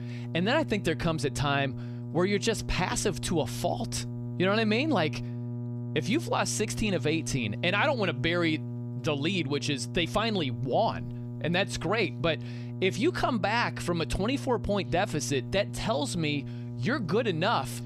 and then i think there comes a time where you're just passive to a fault. You know what I mean? Like, if you've lost 16 of 18, and I don't want to bury the lead, which is they finally won, and that's great. But if you come back from a 24 point deficit, that tells me you're good enough